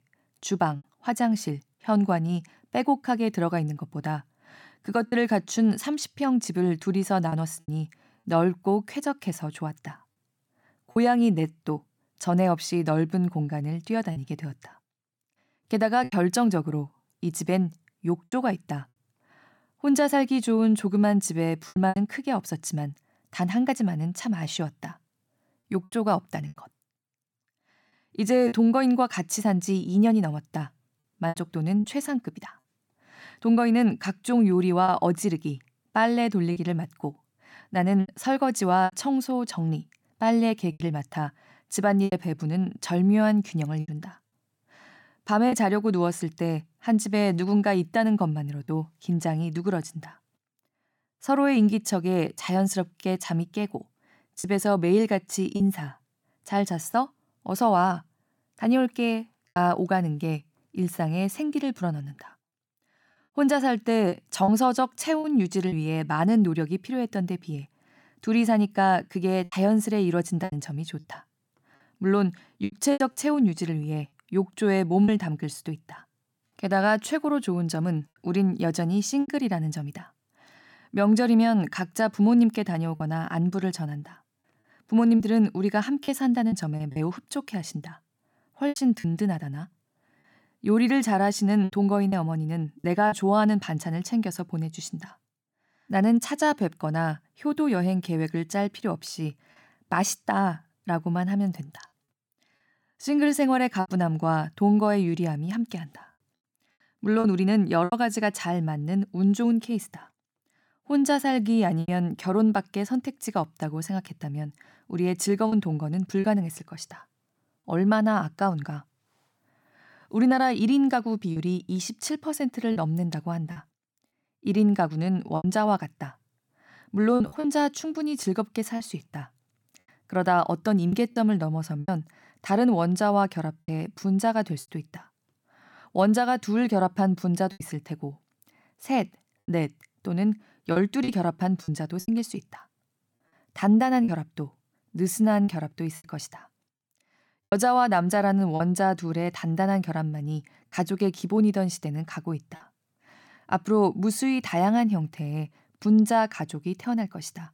주방, 화장실, 현관이 빼곡하게 들어가 있는 것보다 그것들을 갖춘 30평 집을 둘이서 나눴으니 넓고 쾌적해서 좋았다. 고양이 넷도 전에 없이 넓은 공간을 뛰어다니게 되었다. 게다가 결정적으로 이 집엔 욕조가 있다. 혼자 살기 좋은 조그만 집에 불만은 크게 없었지만 단한 가지만은 참 아쉬웠다. 욕조가 없다는 것. 이제 동거인과 같이 산지 2년이 넘었다. 만족도는 최상급이다. 동거인은 각종 요리와 어지르기, 빨래 돌리기를 맡고 나는 설거지와 청소, 정리, 빨래 계기를 맡아 집안일의 배분은 절묘한 균형을 이룬다. 밤에 자려고 누웠을 때한 집에 누군가 있다는 것만으로도 긴장이 누그러진다. 서로의 인기척에 자연스럽게 잠이 깨고 집에서 매일같이 인사, 잘 잤어? 어서와. 다녀올게. 가 오가는 게 일상에 생기를 불어넣는다. 혼자 살때 정서적 체온 유지를 위해 많은 노력이 필요했던 데 비해 둘이 사니까 그게 자연스레 이뤄진다는 점이 좋다. 물론 육체적 체온 유지를 위해 욕조에 몸을 담글 수도 있다. 게다가 최고로 좋은 점은 우린 여전히 싱글이라는 점이다. 명절이면 각자 부모님께 다녀오거나 안부를 전한다. 부모님들은 우리가 함께 산다는 점에 매우 흡족해 하신다. 훨씬 든든하다나? 요리를 잘 하시는 동거인의 어머니는 내가 좋아하는 반찬을 챙겨서 보내주신다. 나는 찾아뵙거나 효도 여행 계획을 짤 필요 없이 맛있다! 라고만 하면 된다. 싱글 생활의 가뿐함과 동거의 유리함이 함께한다. 물론 우리는 여러 가지가 잘 맞는 운 좋은 케이스다. 혼자 살기 아니면 결혼밖에 선택지가 없다고 생각했다면 우리의 즐거운 동거는 불가능했을 것이다. 얼마나 아까운가? 우리나라 1인 가구 비율이 27%를 넘는다고 한다. 1인 가구는 원자와 같다. 물론 혼자 충분히 즐겁게 살수 있다. 그러다 어떤 임계점을 넘어서면 다른 원자와 결합해 분자가 될 수도 있다. 원자가 둘 결합한 분자도 있을 테고, 셋, 넷, 또는 열둘이 결합한 분자도 생길 수 있다. 단단한 결합도, 느슨한 결합도 있을 것이다. 여자와 남자라는 원자 둘의 단단한 결합만이 가족의 기본이던 시대는 가고 있다. 앞으로 무수히 다양한 형태의 분자 가족이 태어날 것이다.